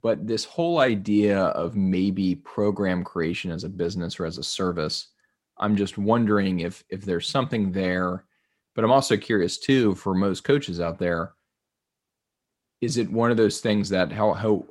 but this whole idea of maybe program creation as a business or as a service i'm just wondering if if there's something there but i'm also curious too for most coaches out there is it one of those things that how how